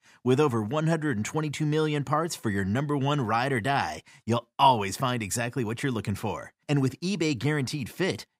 With over 122 million parts for your number one ride or die, you'll always find exactly what you're looking for. And with eBay Guaranteed Fit,